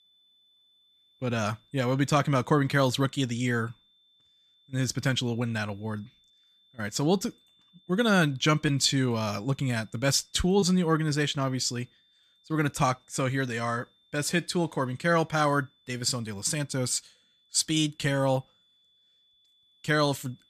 But uh, yeah, we'll be talking about Corbin Carroll's rookie of the year and his potential to win that award. All right, so we'll t- we're gonna jump into uh, looking at the best tools in the organization, obviously. So we're gonna talk. So here they are: best hit tool, Corbin Carroll, power, Davison De Los Santos, speed, Carroll. Carroll for